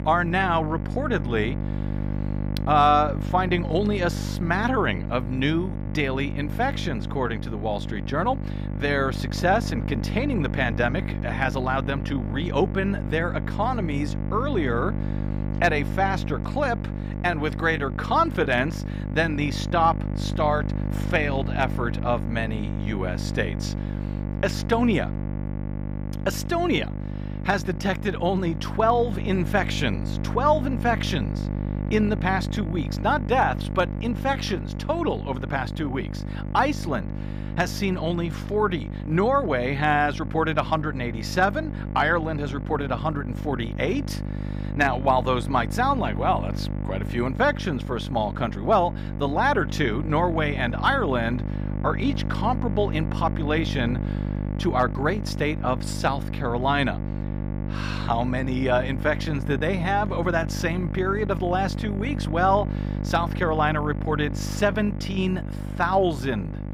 are now reportedly uh, finding only a smattering of new daily infections according to the wall street journal their success in containing the pandemic has allowed them to reopen their economies earlier at a faster clip and with greater confidence than the stop start failed effort of many US states. Estonia. Estonia has detected only 12 infections, 12 infections in the past two weeks. Not deaths, but infections total over the past two weeks. Iceland. Has seen only 40. Norway has reported 187. Ireland has reported 148. Now, while those might sound like, well, that's quite a few infections for a small country, well, the latter two, Norway and Ireland, are each comparable in population to our great state of South Carolina. How many uh, infections did they have over that same period of the last 2 weeks? Well, South Carolina reported 17,000